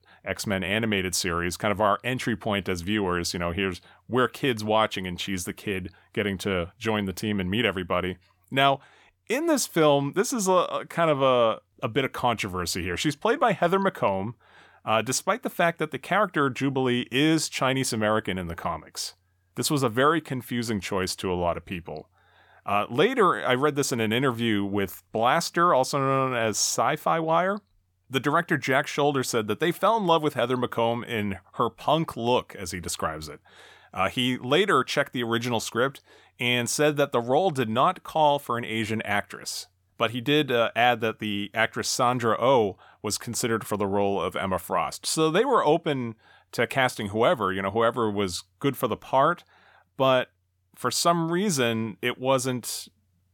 X-Men animated series, kind of our entry point as viewers, you know, here's we're kids watching and she's the kid getting to join the team and meet everybody. Now, in this film, this is a, a kind of a, a bit of controversy here. She's played by Heather McComb. Uh, despite the fact that the character Jubilee is Chinese-American in the comics. This was a very confusing choice to a lot of people. Uh, later, I read this in an interview with Blaster, also known as Sci-Fi Wire. The director Jack Shoulder said that they fell in love with Heather McComb in her punk look, as he describes it. Uh, he later checked the original script and said that the role did not call for an Asian actress. But he did uh, add that the actress Sandra Oh was considered for the role of Emma Frost. So they were open to casting whoever, you know, whoever was good for the part. But for some reason, it wasn't